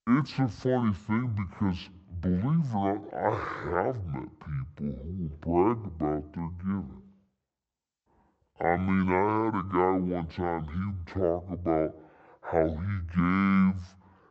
it's a funny thing because, believe it or not, I have met people who will brag about their giving. I mean, I had a guy one time, he would talk about how he gave